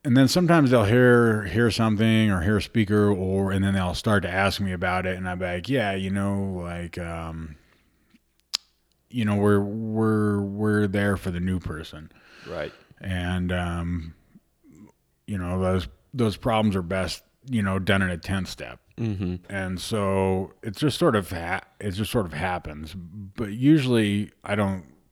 and then sometimes they'll hear hear something or hear a speaker or and then they'll start to ask me about it and i be like yeah you know like um you know we're we're we're there for the new person right and um you know those those problems are best you know done in a tenth step mm-hmm. and so it's just sort of ha- it just sort of happens but usually i don't